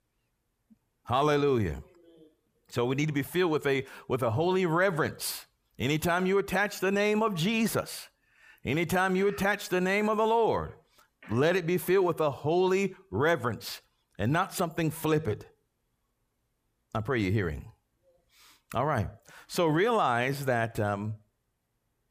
Hallelujah. So we need to be filled with a, with a holy reverence. Anytime you attach the name of Jesus, anytime you attach the name of the Lord, let it be filled with a holy reverence and not something flippant. I pray you're hearing. All right. So realize that, um,